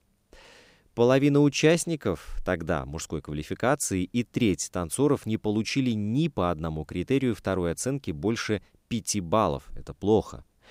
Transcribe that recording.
Половина участников тогда мужской квалификации и треть танцоров не получили ни по одному критерию второй оценки больше 5 баллов. Это плохо.